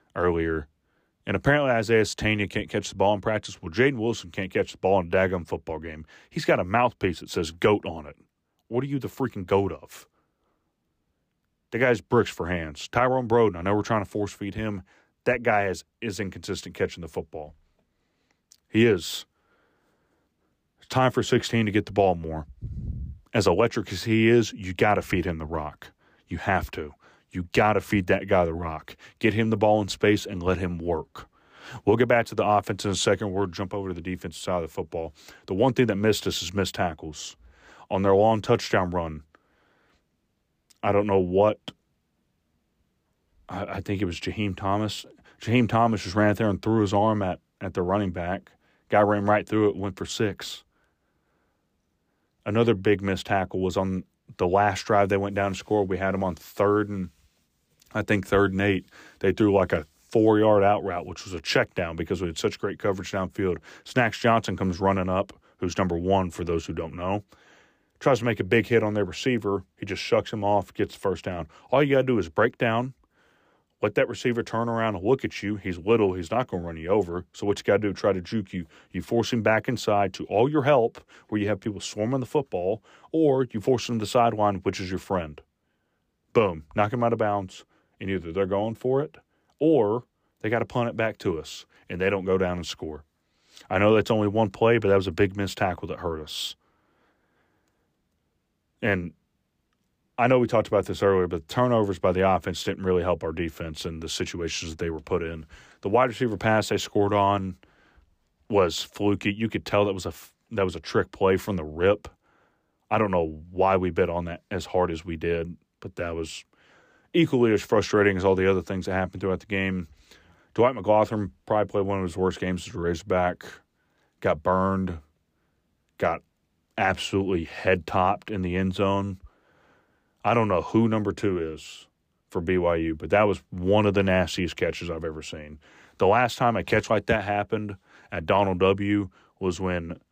earlier, and apparently Isaiah Satania can't catch the ball in practice. Well, Jaden Wilson can't catch the ball in a daggum football game. He's got a mouthpiece that says goat on it. What are you the freaking goat of? The guy's bricks for hands. Tyrone Broden, I know we're trying to force feed him. That guy is, is inconsistent catching the football. He is. Time for 16 to get the ball more. As electric as he is, you gotta feed him the rock. You have to. You gotta feed that guy the rock. Get him the ball in space and let him work. We'll get back to the offense in a second. We'll jump over to the defensive side of the football. The one thing that missed us is missed tackles. On their long touchdown run, I don't know what I, I think it was Jaheem Thomas. Jaheem Thomas just ran out there and threw his arm at at the running back. Guy ran right through it went for six. Another big missed tackle was on the last drive they went down to score. We had them on third and I think third and eight. They threw like a four-yard out route, which was a check down because we had such great coverage downfield. Snacks Johnson comes running up, who's number one for those who don't know. Tries to make a big hit on their receiver. He just shucks him off, gets the first down. All you got to do is break down. Let that receiver turn around and look at you. He's little. He's not going to run you over. So what you got to do is try to juke you. You force him back inside to all your help where you have people swarming the football or you force him to the sideline, which is your friend. Boom. Knock him out of bounds. And either they're going for it or they got to punt it back to us and they don't go down and score. I know that's only one play, but that was a big missed tackle that hurt us. And... I know we talked about this earlier, but the turnovers by the offense didn't really help our defense and the situations that they were put in. The wide receiver pass they scored on was fluky. You could tell that was, a, that was a trick play from the rip. I don't know why we bet on that as hard as we did, but that was equally as frustrating as all the other things that happened throughout the game. Dwight McLaughlin probably played one of his worst games as a raised back. Got burned. Got absolutely head-topped in the end zone. I don't know who number two is for BYU, but that was one of the nastiest catches I've ever seen. The last time a catch like that happened at Donald W. was when